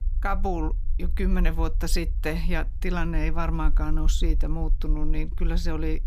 Kabul jo kymmenen vuotta sitten, ja tilanne ei varmaankaan ole siitä muuttunut, niin kyllä se oli